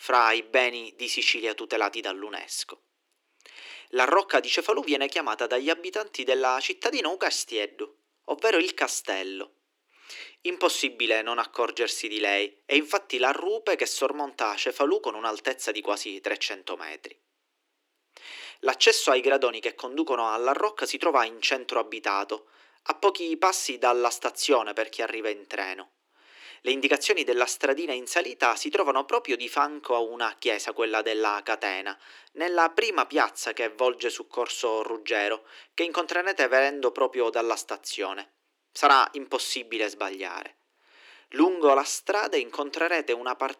fra i beni di Sicilia tutelati dall'UNESCO. La Rocca di Cefalù viene chiamata dagli abitanti della cittadina Ucastieddu, ovvero il Castello. Impossibile non accorgersi di lei, è infatti la rupe che sormonta Cefalù con un'altezza di quasi 300 metri. L'accesso ai gradoni che conducono alla rocca si trova in centro abitato, a pochi passi dalla stazione per chi arriva in treno. Le indicazioni della stradina in salita si trovano proprio di fianco a una chiesa, quella della Catena, nella prima piazza che volge su corso Ruggero, che incontrerete venendo proprio dalla stazione. Sarà impossibile sbagliare. Lungo la strada incontrerete una